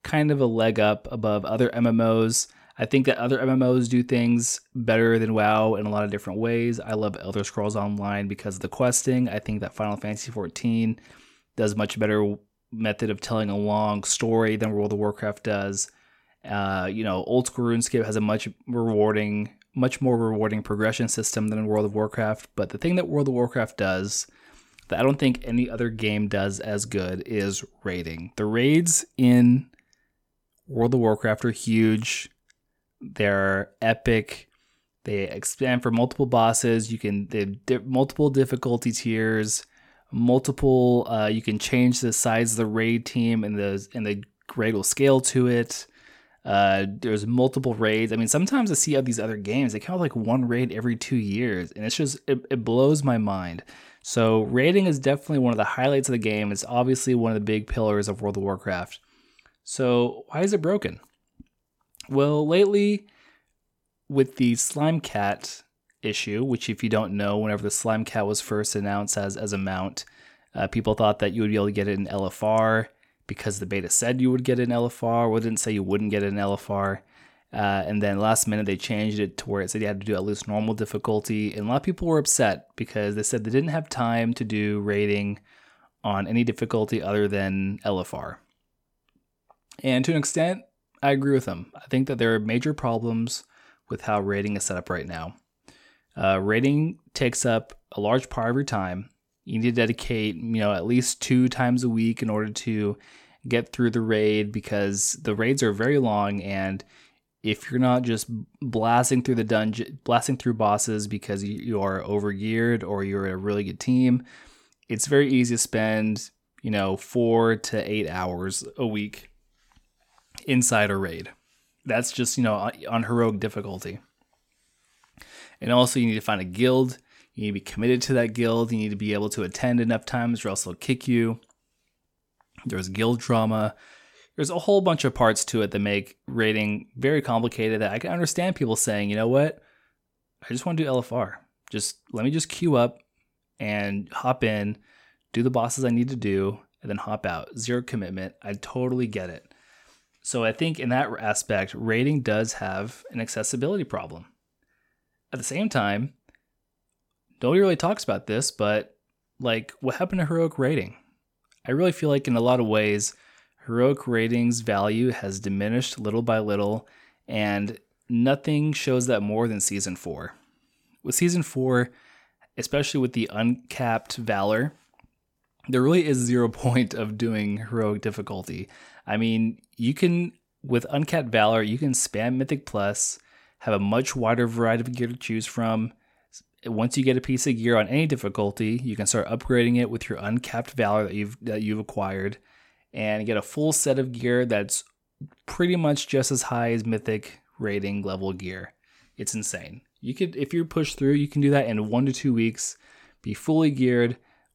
kind of a leg up above other mmos I think that other MMOs do things better than WoW in a lot of different ways. I love Elder Scrolls Online because of the questing. I think that Final Fantasy XIV does a much better method of telling a long story than World of Warcraft does. Uh, you know, old school RuneScape has a much rewarding, much more rewarding progression system than in World of Warcraft. But the thing that World of Warcraft does that I don't think any other game does as good is raiding. The raids in World of Warcraft are huge. They're epic. They expand for multiple bosses. You can they have di- multiple difficulty tiers, multiple. Uh, you can change the size of the raid team and the and the raid will scale to it. Uh, there's multiple raids. I mean, sometimes I see of these other games, they come like one raid every two years, and it's just it, it blows my mind. So raiding is definitely one of the highlights of the game. It's obviously one of the big pillars of World of Warcraft. So why is it broken? Well, lately, with the slime cat issue, which if you don't know, whenever the slime cat was first announced as as a mount, uh, people thought that you would be able to get it in LFR because the beta said you would get an LFR, or well, didn't say you wouldn't get it in LFR. Uh, and then last minute they changed it to where it said you had to do at least normal difficulty, and a lot of people were upset because they said they didn't have time to do raiding on any difficulty other than LFR. And to an extent. I agree with them. I think that there are major problems with how raiding is set up right now. Uh, raiding takes up a large part of your time. You need to dedicate, you know, at least two times a week in order to get through the raid because the raids are very long. And if you're not just blasting through the dungeon, blasting through bosses because you are over geared or you're a really good team, it's very easy to spend, you know, four to eight hours a week. Insider raid. That's just, you know, on heroic difficulty. And also, you need to find a guild. You need to be committed to that guild. You need to be able to attend enough times or else they'll kick you. There's guild drama. There's a whole bunch of parts to it that make raiding very complicated that I can understand people saying, you know what? I just want to do LFR. Just let me just queue up and hop in, do the bosses I need to do, and then hop out. Zero commitment. I totally get it. So, I think in that aspect, rating does have an accessibility problem. At the same time, nobody really talks about this, but like, what happened to heroic rating? I really feel like, in a lot of ways, heroic rating's value has diminished little by little, and nothing shows that more than season four. With season four, especially with the uncapped valor, there really is zero point of doing heroic difficulty. I mean, you can with uncapped valor you can spam mythic plus have a much wider variety of gear to choose from once you get a piece of gear on any difficulty you can start upgrading it with your uncapped valor that you've that you've acquired and get a full set of gear that's pretty much just as high as mythic rating level gear it's insane you could if you're pushed through you can do that in one to two weeks be fully geared